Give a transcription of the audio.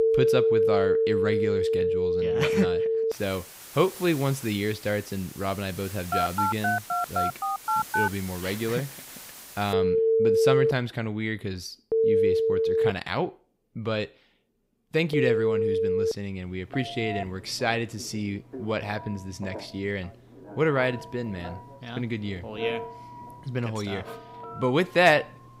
puts up with our irregular schedules and yeah. whatnot so hopefully once the year starts and rob and i both have jobs again like it'll be more regular um, but the summertime's kind of weird because uva sports are kind of out but thank you to everyone who's been listening and we appreciate it and we're excited to see what happens this next year and what a ride it's been, man. Yeah. It's been a good year. Whole year. It's been a good whole stuff. year. But with that,